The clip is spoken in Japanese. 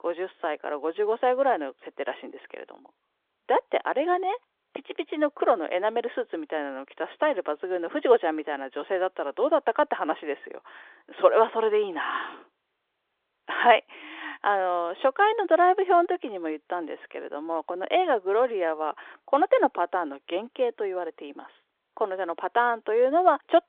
50歳から55歳ぐらいの設定らしいんですけれども。だってあれがね、ピチピチの黒のエナメルスーツみたいなのを着たスタイル抜群の藤子ちゃんみたいな女性だったらどうだったかって話ですよ。それはそれでいいな。はい。あの、初回のドライブ表の時にも言ったんですけれども、この映画グロリアはこの手のパターンの原型と言われています。この手のパターンというのは、ちょ